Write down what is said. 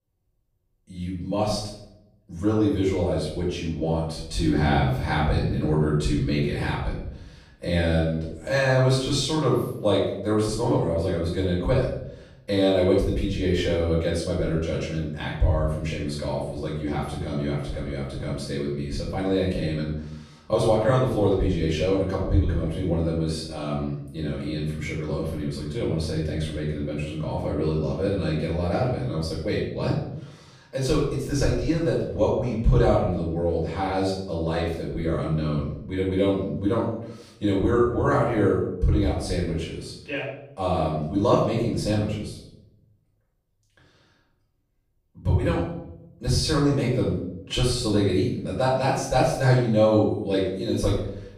you must really visualize what you want to have happen in order to make it happen, and, and it was just sort of like there was this moment where I was like I was gonna quit, and I went to the PGA show against my better judgment. Akbar from Sheamus Golf was like, you have to come, you have to come, you have to come, stay with me. So finally, I came and. I was walking around the floor of the PGA show, and a couple people come up to me. One of them was, um, you know, Ian from Sugarloaf, and he was like, "Dude, I want to say thanks for making Adventures in Golf. I really love it, and I get a lot out of it." And I was like, "Wait, what?" And so it's this idea that what we put out into the world has a life that we are unknown. We don't, we don't, we don't. You know, we're we're out here putting out sandwiches. Yeah. Um, we love making the sandwiches, but we don't necessarily make them just so they get eaten. That, that that's that's how you know like you know it's like